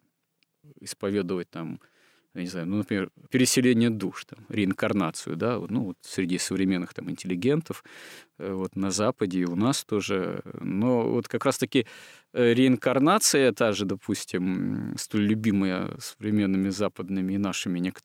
исповедовать там, я не знаю, ну, например, переселение душ, там, реинкарнацию да? ну, вот среди современных там, интеллигентов вот на Западе и у нас тоже. Но вот как раз-таки реинкарнация, та же, допустим, столь любимая современными, западными и нашими